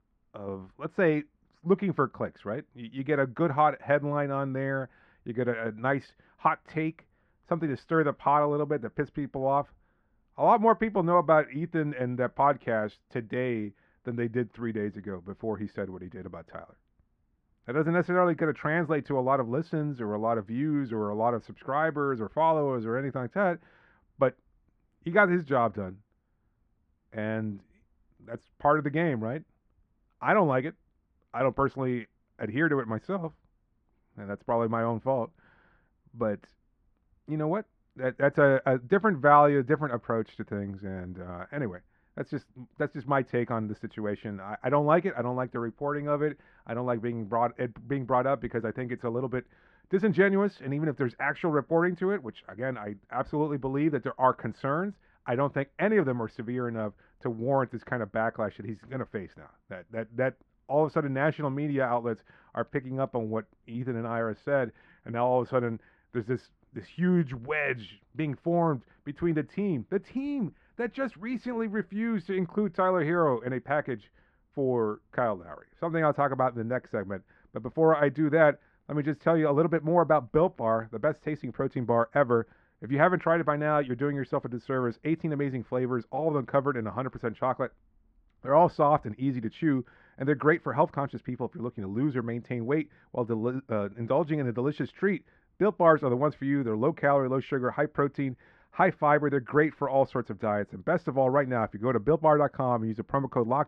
of, let's say, looking for clicks, right? You get a good hot headline on there, you get a nice hot take, something to stir the pot a little bit to piss people off. A lot more people know about Ethan and that podcast today. Than they did three days ago before he said what he did about Tyler. That doesn't necessarily going kind to of translate to a lot of listens or a lot of views or a lot of subscribers or followers or anything like that. But he got his job done, and that's part of the game, right? I don't like it. I don't personally adhere to it myself, and that's probably my own fault. But you know what? That, that's a, a different value, a different approach to things. And uh, anyway. That's just that's just my take on the situation. I, I don't like it. I don't like the reporting of it. I don't like being brought it being brought up because I think it's a little bit disingenuous. And even if there's actual reporting to it, which again I absolutely believe that there are concerns, I don't think any of them are severe enough to warrant this kind of backlash that he's gonna face now. That that that all of a sudden national media outlets are picking up on what Ethan and Ira said, and now all of a sudden there's this this huge wedge being formed between the team, the team that just recently refused to include Tyler Hero in a package for Kyle Lowry. Something I'll talk about in the next segment. But before I do that, let me just tell you a little bit more about Built Bar, the best tasting protein bar ever. If you haven't tried it by now, you're doing yourself a disservice. 18 amazing flavors, all of them covered in 100% chocolate. They're all soft and easy to chew, and they're great for health conscious people if you're looking to lose or maintain weight while deliz- uh, indulging in a delicious treat. Bilt bars are the ones for you. They're low calorie, low sugar, high protein. High fiber, they're great for all sorts of diets, and best of all, right now if you go to builtbar.com and use the promo code LOCK15,